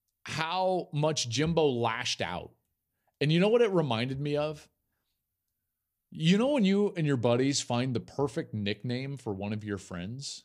how much Jimbo lashed out. And you know what it reminded me of? You know when you and your buddies find the perfect nickname for one of your friends